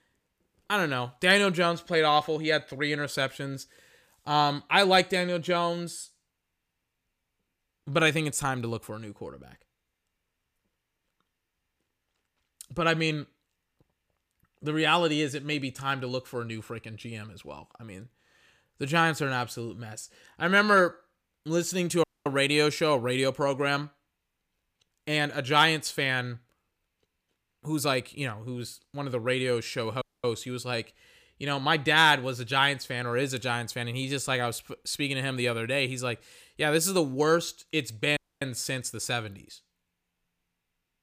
I don't know. Daniel Jones played awful. He had three interceptions. Um, I like Daniel Jones, but I think it's time to look for a new quarterback. But I mean. The reality is, it may be time to look for a new freaking GM as well. I mean, the Giants are an absolute mess. I remember listening to a radio show, a radio program, and a Giants fan who's like, you know, who's one of the radio show hosts, he was like, you know, my dad was a Giants fan or is a Giants fan. And he's just like, I was sp- speaking to him the other day. He's like, yeah, this is the worst it's been since the 70s. It's